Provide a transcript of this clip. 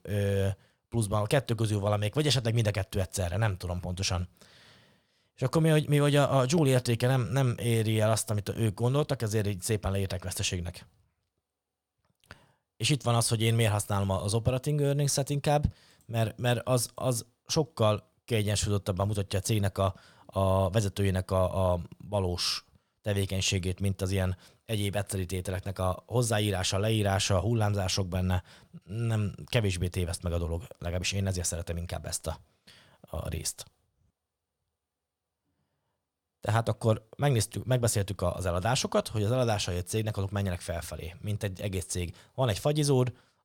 ö, pluszban a kettő közül valamelyik, vagy esetleg mind a kettő egyszerre, nem tudom pontosan. És akkor mi, hogy, mi, hogy a, a júli értéke nem, nem éri el azt, amit ők gondoltak, ezért így szépen leírták veszteségnek. És itt van az, hogy én miért használom az operating earnings-et mert, mert az, az sokkal kiegyensúlyozottabban mutatja a cégnek a, a, vezetőjének a, a valós tevékenységét, mint az ilyen egyéb egyszerű tételeknek a hozzáírása, a leírása, a hullámzások benne. Nem kevésbé téveszt meg a dolog, legalábbis én ezért szeretem inkább ezt a, a részt. Tehát akkor megnéztük, megbeszéltük az eladásokat, hogy az eladásai a cégnek azok menjenek felfelé, mint egy egész cég. Van egy fagyizód,